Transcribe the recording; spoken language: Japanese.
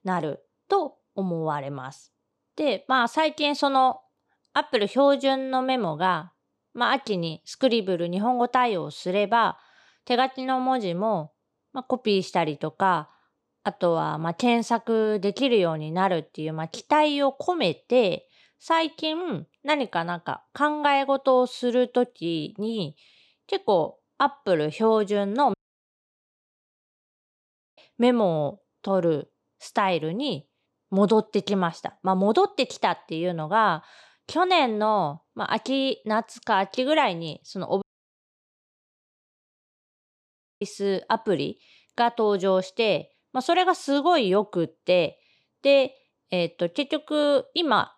なると思われます。で、まあ最近その Apple 標準のメモが、まあ秋にスクリブル日本語対応すれば、手書きの文字もま、コピーしたりとか、あとは、ま、検索できるようになるっていう、ま、期待を込めて、最近、何か、なんか、考え事をするときに、結構、Apple 標準のメモを取るスタイルに戻ってきました。ま、戻ってきたっていうのが、去年の秋、夏か秋ぐらいにそのオブビスアプリが登場して、まあ、それがすごい良くってで、えっと結局今